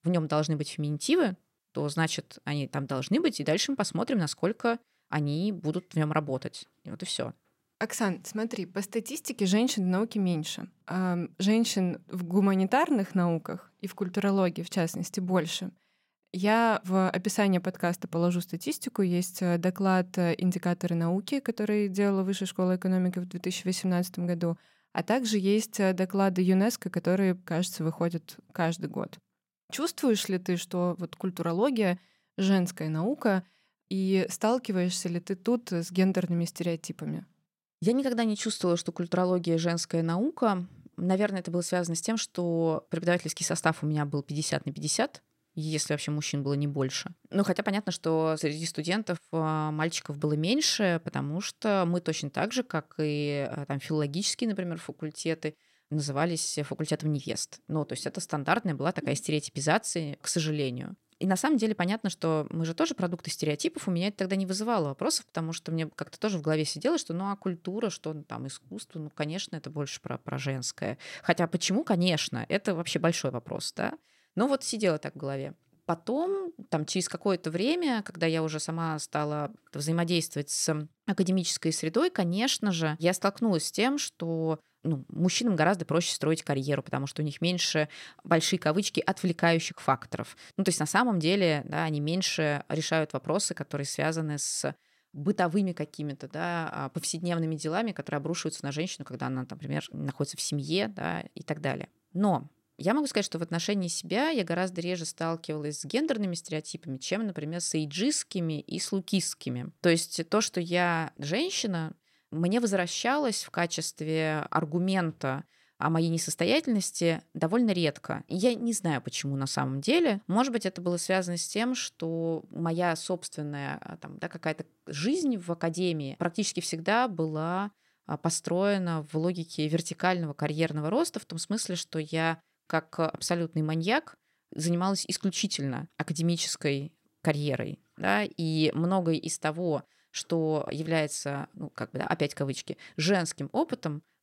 в нем должны быть феминитивы, то значит они там должны быть. И дальше мы посмотрим, насколько они будут в нем работать. И вот и все. Оксан, смотри, по статистике женщин в науке меньше, а женщин в гуманитарных науках и в культурологии в частности больше. Я в описании подкаста положу статистику. Есть доклад индикаторы науки, который делала Высшая школа экономики в 2018 году, а также есть доклады ЮНЕСКО, которые, кажется, выходят каждый год. Чувствуешь ли ты, что вот культурология ⁇ женская наука, и сталкиваешься ли ты тут с гендерными стереотипами? Я никогда не чувствовала, что культурология – женская наука. Наверное, это было связано с тем, что преподавательский состав у меня был 50 на 50, если вообще мужчин было не больше. Ну, хотя понятно, что среди студентов мальчиков было меньше, потому что мы точно так же, как и там, филологические, например, факультеты, назывались факультетом невест. Ну, то есть это стандартная была такая стереотипизация, к сожалению. И на самом деле понятно, что мы же тоже продукты стереотипов. У меня это тогда не вызывало вопросов, потому что мне как-то тоже в голове сидело, что ну а культура, что ну, там искусство, ну конечно, это больше про, про женское. Хотя почему, конечно, это вообще большой вопрос, да. Но вот сидела так в голове. Потом, там, через какое-то время, когда я уже сама стала взаимодействовать с академической средой, конечно же, я столкнулась с тем, что... Ну, мужчинам гораздо проще строить карьеру, потому что у них меньше, большие кавычки, отвлекающих факторов. Ну, то есть на самом деле да, они меньше решают вопросы, которые связаны с бытовыми какими-то да, повседневными делами, которые обрушиваются на женщину, когда она, например, находится в семье да, и так далее. Но я могу сказать, что в отношении себя я гораздо реже сталкивалась с гендерными стереотипами, чем, например, с иджискими и с лукистскими. То есть то, что я женщина... Мне возвращалось в качестве аргумента о моей несостоятельности довольно редко. Я не знаю почему на самом деле. Может быть, это было связано с тем, что моя собственная там, да, какая-то жизнь в академии практически всегда была построена в логике вертикального карьерного роста, в том смысле, что я как абсолютный маньяк занималась исключительно академической карьерой. Да, и многое из того что является, ну, как бы, да, опять кавычки, женским опытом,